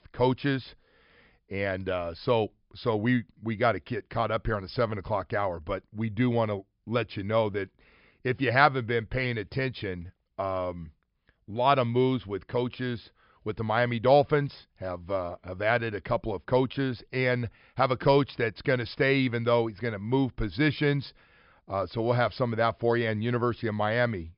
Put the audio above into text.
coaches, and uh, so so we we got to get caught up here on the seven o'clock hour, but we do want to let you know that. If you haven't been paying attention, a um, lot of moves with coaches with the Miami Dolphins have, uh, have added a couple of coaches and have a coach that's going to stay even though he's going to move positions. Uh, so we'll have some of that for you. And University of Miami,